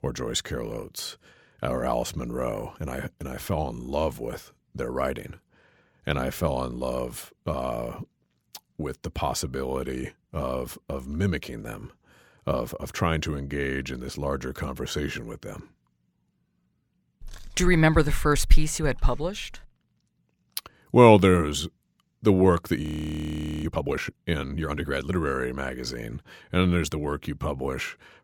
or Joyce Carol Oates or Alice Munro, and I, and I fell in love with their writing. And I fell in love uh, with the possibility of of mimicking them, of of trying to engage in this larger conversation with them. Do you remember the first piece you had published? Well, there's the work that you publish in your undergrad literary magazine and then there's the work you publish